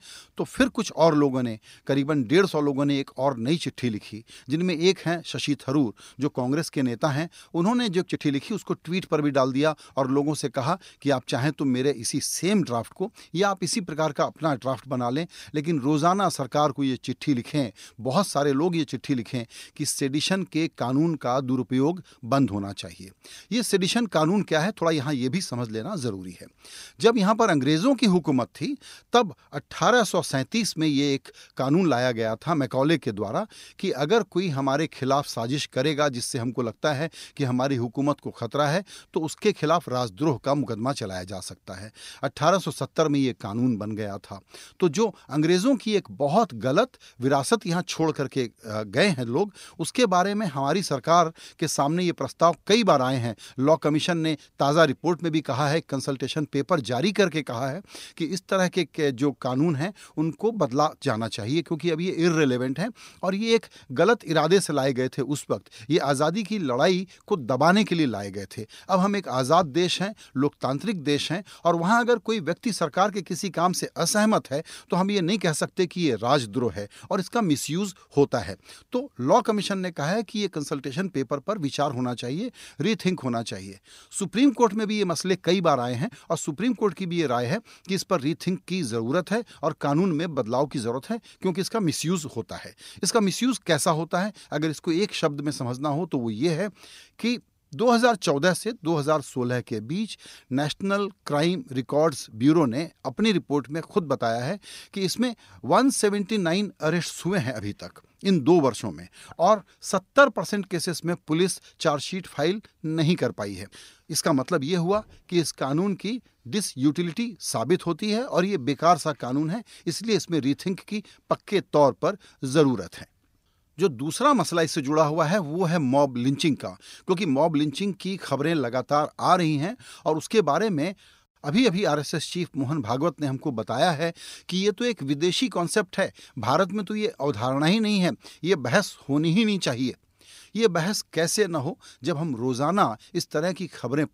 तो फिर कुछ और लोगों ने करीबन डेढ़ सौ लोगों ने एक और नई चिट्ठी लिखी जिनमें एक हैं शशि थरूर जो कांग्रेस के नेता हैं उन्होंने जो चिट्ठी लिखी उसको ट्वीट पर भी डाल दिया और लोगों से कहा कि आप चाहें तो मेरे इसी सेम ड्राफ्ट को या आप इसी प्रकार का अपना ड्राफ़्ट बना लें लेकिन रोज़ाना सरकार को ये चिट्ठी लिखें बहुत सारे लोग ये चिट्ठी लिखें कि सेडिशन के कानून का दुरुपयोग बंद होना चाहिए ये सीडिशन कानून क्या है थोड़ा यहां ये भी समझ लेना ज़रूरी है जब यहां पर अंग्रेज़ों की हुकूमत थी तब अट्ठारह में ये एक कानून लाया गया था मैकौले के द्वारा कि अगर कोई हमारे खिलाफ साजिश करेगा जिससे हमको लगता है कि हमारी हुकूमत को ख़तरा है तो उसके खिलाफ राजद्रोह का मुकदमा चलाया जा सकता है अट्ठारह में ये कानून बन गया था तो जो अंग्रेज़ों की एक बहुत गलत विरासत यहाँ छोड़ करके गए हैं लोग उसके बारे में हमारी सरकार के सामने प्रस्ताव कई बार आए हैं लॉ कमीशन ने ताजा रिपोर्ट में भी कहा है कंसल्टेशन पेपर जारी करके कहा है कि इस तरह के जो कानून हैं उनको बदला जाना चाहिए क्योंकि अभी ये इलेवेंट है और ये एक गलत इरादे से लाए गए थे उस वक्त ये आजादी की लड़ाई को दबाने के लिए लाए गए थे अब हम एक आजाद देश हैं लोकतांत्रिक देश हैं और वहां अगर कोई व्यक्ति सरकार के किसी काम से असहमत है तो हम ये नहीं कह सकते कि ये राजद्रोह है और इसका मिसयूज होता है तो लॉ कमीशन ने कहा है कि ये कंसल्टेशन पेपर पर विचार हो होना चाहिए रीथिंक होना चाहिए सुप्रीम कोर्ट में भी ये मसले कई बार आए हैं और सुप्रीम कोर्ट की भी ये राय है कि इस पर रीथिंक की जरूरत है और कानून में बदलाव की जरूरत है क्योंकि इसका मिसयूज होता है इसका मिसयूज कैसा होता है अगर इसको एक शब्द में समझना हो तो वो ये है कि 2014 से 2016 के बीच नेशनल क्राइम रिकॉर्ड्स ब्यूरो ने अपनी रिपोर्ट में खुद बताया है कि इसमें 179 अरेस्ट हुए हैं अभी तक इन दो वर्षों में और 70 परसेंट केसेस में पुलिस चार्जशीट फाइल नहीं कर पाई है इसका मतलब यह हुआ कि इस कानून की डिस यूटिलिटी साबित होती है और यह बेकार सा कानून है इसलिए इसमें रीथिंक की पक्के तौर पर जरूरत है जो दूसरा मसला इससे जुड़ा हुआ है वो है मॉब लिंचिंग का क्योंकि मॉब लिंचिंग की खबरें लगातार आ रही हैं और उसके बारे में अभी अभी आरएसएस चीफ मोहन भागवत ने हमको बताया है कि ये तो एक विदेशी कॉन्सेप्ट है भारत में तो ये अवधारणा ही नहीं है ये बहस होनी ही नहीं चाहिए ये बहस कैसे ना हो जब हम रोज़ाना इस तरह की खबरें